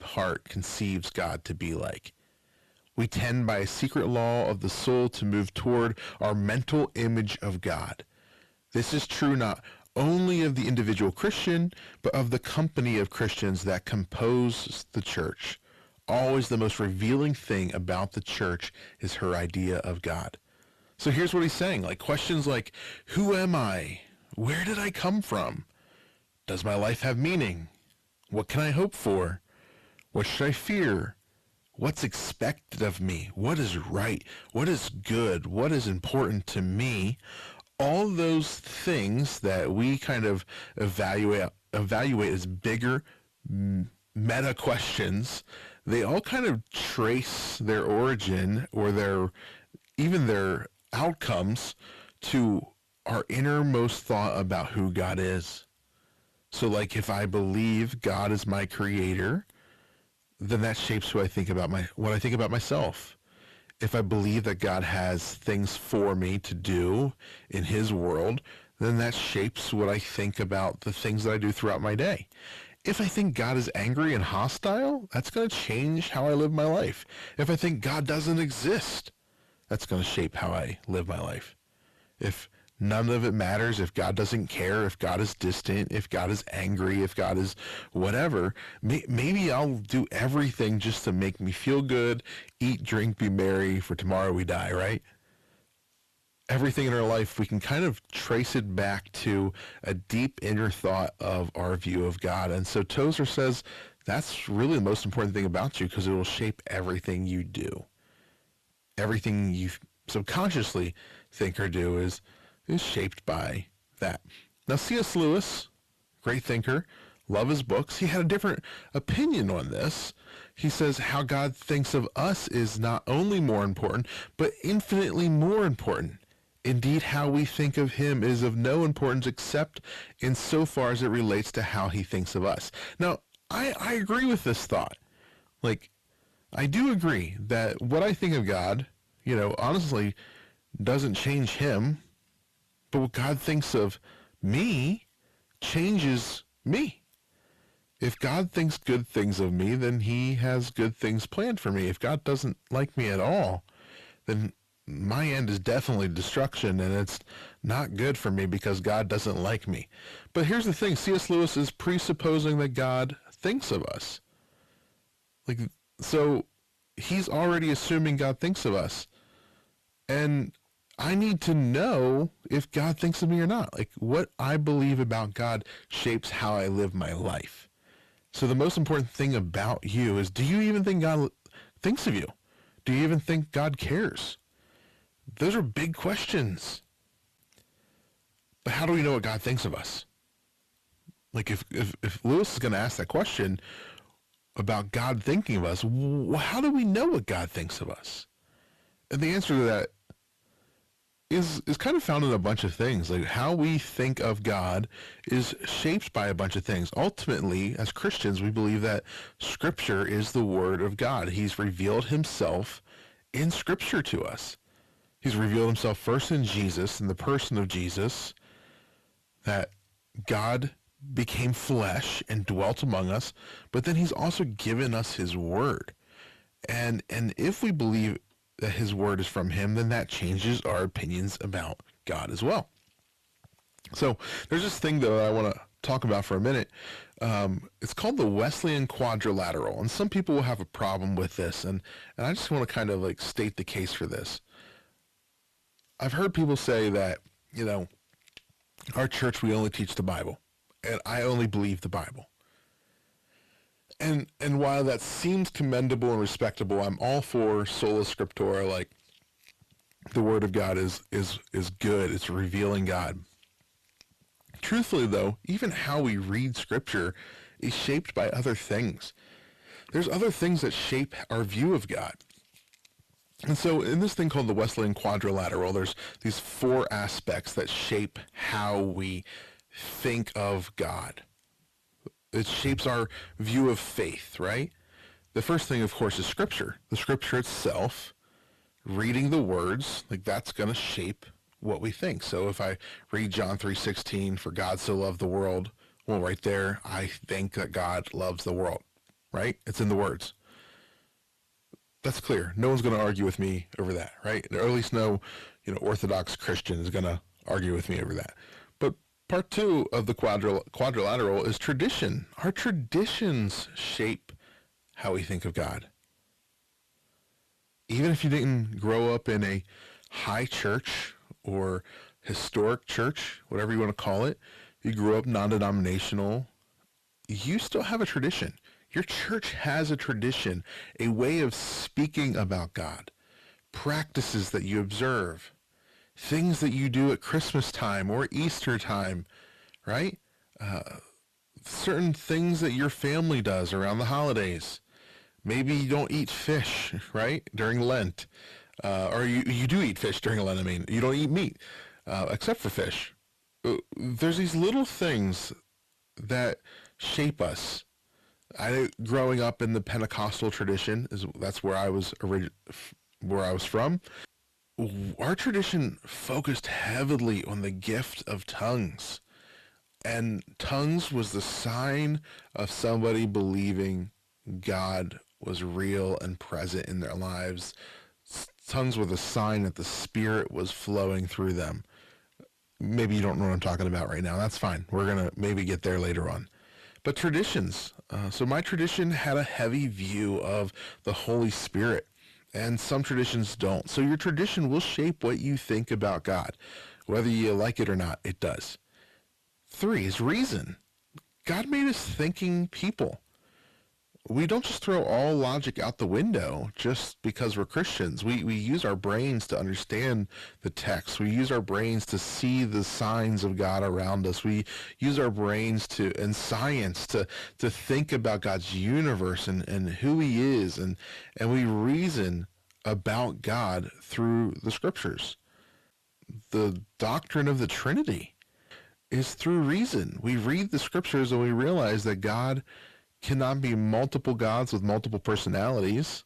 heart conceives God to be like we tend by a secret law of the soul to move toward our mental image of God this is true not only of the individual christian but of the company of christians that compose the church always the most revealing thing about the church is her idea of god so here's what he's saying like questions like who am i where did i come from does my life have meaning what can i hope for what should i fear what's expected of me what is right what is good what is important to me all those things that we kind of evaluate evaluate as bigger meta questions they all kind of trace their origin or their even their outcomes to our innermost thought about who god is So, like, if I believe God is my creator, then that shapes who I think about my, what I think about myself. If I believe that God has things for me to do in his world, then that shapes what I think about the things that I do throughout my day. If I think God is angry and hostile, that's going to change how I live my life. If I think God doesn't exist, that's going to shape how I live my life. If, None of it matters if God doesn't care, if God is distant, if God is angry, if God is whatever. Maybe I'll do everything just to make me feel good, eat, drink, be merry, for tomorrow we die, right? Everything in our life, we can kind of trace it back to a deep inner thought of our view of God. And so Tozer says that's really the most important thing about you because it will shape everything you do. Everything you subconsciously think or do is. Is shaped by that. Now, C.S. Lewis, great thinker, love his books. He had a different opinion on this. He says how God thinks of us is not only more important, but infinitely more important. Indeed, how we think of him is of no importance except in so far as it relates to how he thinks of us. Now, I, I agree with this thought. Like, I do agree that what I think of God, you know, honestly, doesn't change him but what god thinks of me changes me if god thinks good things of me then he has good things planned for me if god doesn't like me at all then my end is definitely destruction and it's not good for me because god doesn't like me but here's the thing c.s. lewis is presupposing that god thinks of us like so he's already assuming god thinks of us and I need to know if God thinks of me or not. Like what I believe about God shapes how I live my life. So the most important thing about you is: Do you even think God thinks of you? Do you even think God cares? Those are big questions. But how do we know what God thinks of us? Like if if if Lewis is going to ask that question about God thinking of us, how do we know what God thinks of us? And the answer to that. Is, is kind of found in a bunch of things like how we think of god is shaped by a bunch of things ultimately as christians we believe that scripture is the word of god he's revealed himself in scripture to us he's revealed himself first in jesus in the person of jesus that god became flesh and dwelt among us but then he's also given us his word and and if we believe that his word is from him, then that changes our opinions about God as well. So there's this thing though that I want to talk about for a minute. Um it's called the Wesleyan quadrilateral. And some people will have a problem with this and and I just want to kind of like state the case for this. I've heard people say that, you know, our church we only teach the Bible and I only believe the Bible. And and while that seems commendable and respectable, I'm all for sola scriptura. Like the word of God is is is good. It's revealing God. Truthfully, though, even how we read Scripture is shaped by other things. There's other things that shape our view of God. And so, in this thing called the Wesleyan Quadrilateral, there's these four aspects that shape how we think of God. It shapes our view of faith, right? The first thing, of course, is scripture. The scripture itself, reading the words, like that's gonna shape what we think. So if I read John 3.16, for God so loved the world, well, right there, I think that God loves the world, right? It's in the words. That's clear. No one's gonna argue with me over that, right? Or at least no, you know, Orthodox Christian is gonna argue with me over that. Part two of the quadril- quadrilateral is tradition. Our traditions shape how we think of God. Even if you didn't grow up in a high church or historic church, whatever you want to call it, you grew up non denominational, you still have a tradition. Your church has a tradition, a way of speaking about God, practices that you observe. Things that you do at Christmas time or Easter time, right? Uh, certain things that your family does around the holidays. Maybe you don't eat fish, right, during Lent, uh, or you, you do eat fish during Lent. I mean, you don't eat meat uh, except for fish. There's these little things that shape us. I growing up in the Pentecostal tradition is that's where I was origi- where I was from. Our tradition focused heavily on the gift of tongues. And tongues was the sign of somebody believing God was real and present in their lives. Tongues were the sign that the Spirit was flowing through them. Maybe you don't know what I'm talking about right now. That's fine. We're going to maybe get there later on. But traditions. Uh, so my tradition had a heavy view of the Holy Spirit. And some traditions don't. So, your tradition will shape what you think about God. Whether you like it or not, it does. Three is reason. God made us thinking people. We don't just throw all logic out the window just because we're Christians. We we use our brains to understand the text. We use our brains to see the signs of God around us. We use our brains to and science to to think about God's universe and and who he is and and we reason about God through the scriptures. The doctrine of the Trinity is through reason. We read the scriptures and we realize that God cannot be multiple gods with multiple personalities